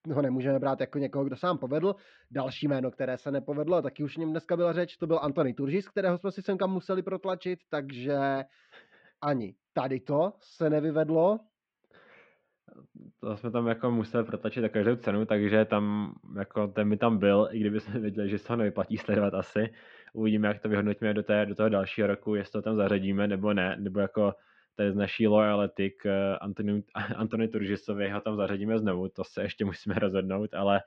ho no, nemůžeme brát jako někoho, kdo sám povedl. Další jméno, které se nepovedlo, taky už jim dneska byla řeč, to byl Antony Turžis, kterého jsme si sem kam museli protlačit, takže ani tady to se nevyvedlo. To jsme tam jako museli protlačit za každou cenu, takže tam jako ten mi tam byl, i kdyby kdybychom věděli, že se to nevyplatí sledovat, asi. Uvidíme, jak to vyhodnotíme do, do toho dalšího roku, jestli to tam zařadíme nebo ne, nebo jako tady z naší lojality k Antony, Antony Turžisovi, ho tam zařadíme znovu, to se ještě musíme rozhodnout, ale